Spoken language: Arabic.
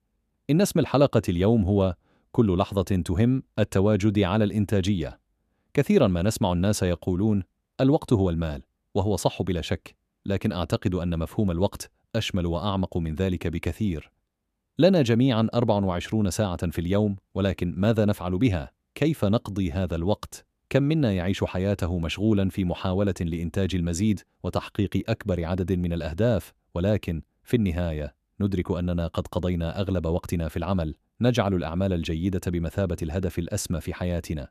إن اسم الحلقة اليوم هو: كل لحظة تهم: التواجد على الإنتاجية. كثيرا ما نسمع الناس يقولون: الوقت هو المال، وهو صح بلا شك، لكن أعتقد أن مفهوم الوقت أشمل وأعمق من ذلك بكثير. لنا جميعا 24 ساعة في اليوم، ولكن ماذا نفعل بها؟ كيف نقضي هذا الوقت؟ كم منا يعيش حياته مشغولا في محاولة لإنتاج المزيد وتحقيق أكبر عدد من الأهداف، ولكن في النهاية ندرك أننا قد قضينا أغلب وقتنا في العمل، نجعل الأعمال الجيدة بمثابة الهدف الأسمى في حياتنا،